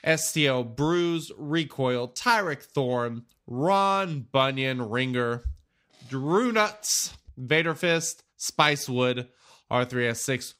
STL Bruise, Recoil, Tyrek Thorn, Ron Bunyan, Ringer, Drew Nuts, Vader Fist, Spicewood, R3S6